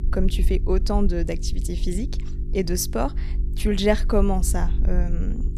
comme tu fais autant de, d'activités physiques et de sport, tu le gères comment, ça